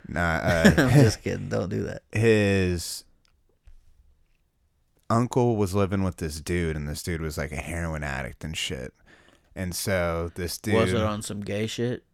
Nah, uh, I'm just kidding. Don't do that. His uncle was living with this dude, and this dude was like a heroin addict and shit. And so this dude was it on some gay shit.